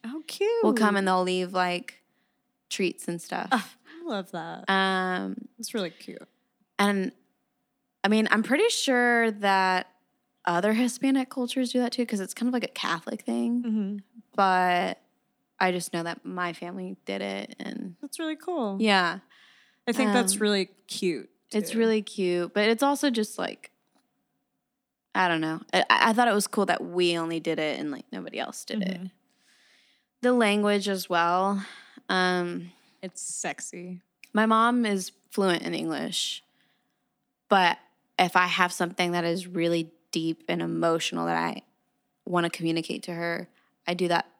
How cute. will come, and they'll leave like treats and stuff. Oh, I love that. It's um, really cute, and. I mean, I'm pretty sure that other Hispanic cultures do that too because it's kind of like a Catholic thing. Mm-hmm. But I just know that my family did it, and that's really cool. Yeah, I think um, that's really cute. Too. It's really cute, but it's also just like I don't know. I, I thought it was cool that we only did it and like nobody else did mm-hmm. it. The language as well. Um, it's sexy. My mom is fluent in English, but. If I have something that is really deep and emotional that I want to communicate to her, I do that